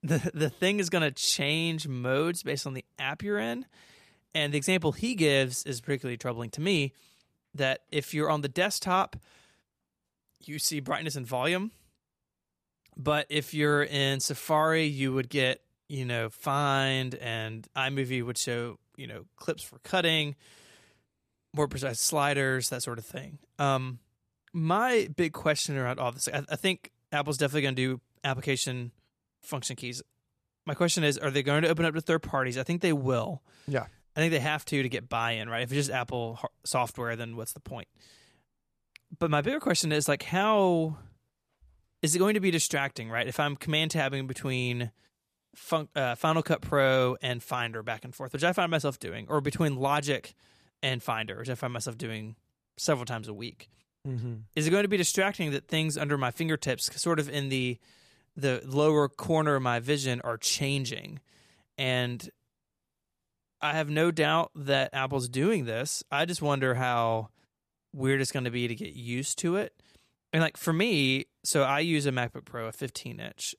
the the thing is going to change modes based on the app you're in and the example he gives is particularly troubling to me that if you're on the desktop you see brightness and volume but if you're in safari you would get you know find and imovie would show you know clips for cutting more precise sliders, that sort of thing. Um, my big question around all this, I, I think Apple's definitely going to do application function keys. My question is, are they going to open up to third parties? I think they will. Yeah. I think they have to to get buy in, right? If it's just Apple software, then what's the point? But my bigger question is, like, how is it going to be distracting, right? If I'm command tabbing between func- uh, Final Cut Pro and Finder back and forth, which I find myself doing, or between Logic and finders which i find myself doing several times a week mm-hmm. is it going to be distracting that things under my fingertips sort of in the, the lower corner of my vision are changing and i have no doubt that apple's doing this i just wonder how weird it's going to be to get used to it and like for me so i use a macbook pro a 15 inch